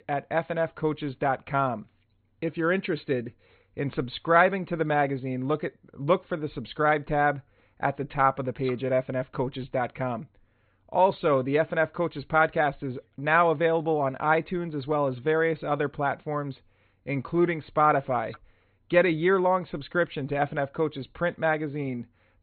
at FNFcoaches.com. If you're interested in subscribing to the magazine, look, at, look for the subscribe tab at the top of the page at FNFcoaches.com. Also, the FNF Coaches podcast is now available on iTunes as well as various other platforms, including Spotify. Get a year long subscription to FNF Coaches' print magazine